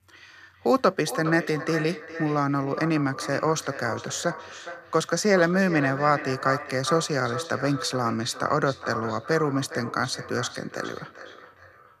Huutopisten tili mulla on ollut enimmäkseen ostokäytössä, koska siellä myyminen vaatii kaikkea sosiaalista venkslaamista, odottelua, perumisten kanssa työskentelyä.